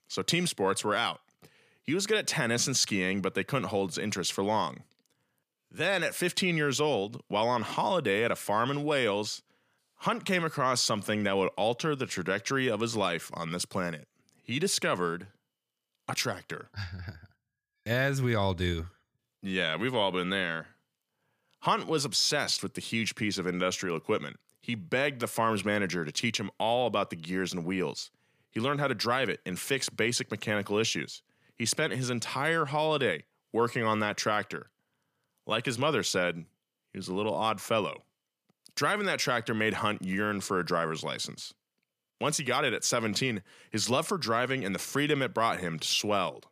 so team sports were out he was good at tennis and skiing but they couldn't hold his interest for long then at 15 years old while on holiday at a farm in wales hunt came across something that would alter the trajectory of his life on this planet he discovered a tractor as we all do yeah, we've all been there. Hunt was obsessed with the huge piece of industrial equipment. He begged the farm's manager to teach him all about the gears and wheels. He learned how to drive it and fix basic mechanical issues. He spent his entire holiday working on that tractor. Like his mother said, he was a little odd fellow. Driving that tractor made Hunt yearn for a driver's license. Once he got it at 17, his love for driving and the freedom it brought him swelled.